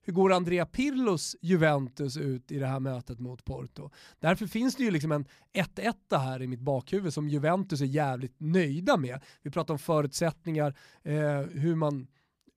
hur går Andrea Pirlos Juventus ut i det här mötet mot Porto? Därför finns det ju liksom en 1 1 här i mitt bakhuvud som Juventus är jävligt nöjda med. Vi pratar om förutsättningar, eh, hur man